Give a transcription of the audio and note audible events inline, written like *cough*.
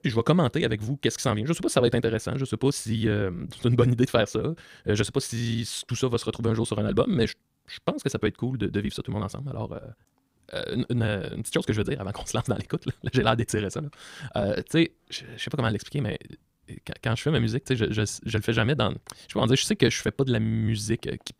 puis je vais commenter avec vous qu'est-ce qui s'en vient. Je sais pas si ça va être intéressant, je sais pas si euh, c'est une bonne idée de faire ça. Euh, je sais pas si c- tout ça va se retrouver un jour sur un album, mais je pense que ça peut être cool de-, de vivre ça tout le monde ensemble. Alors, euh, euh, une, une, une petite chose que je veux dire avant qu'on se lance dans l'écoute, là, *laughs* j'ai l'air d'étirer ça, euh, tu sais, je sais pas comment l'expliquer, mais... Et quand, quand je fais ma musique, je, je, je, je le fais jamais dans. Je, peux dire, je sais que je fais pas de la musique qui